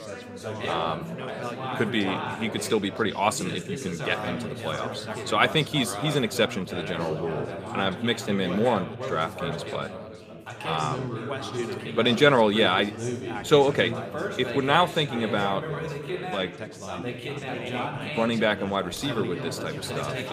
um could be he could still be pretty awesome if you can get him to the playoffs so I think he's he's an exception to the general rule and I've mixed him in more on DraftKings but um but in general yeah I so okay if we're now thinking about like running back and wide receiver with this type of stuff,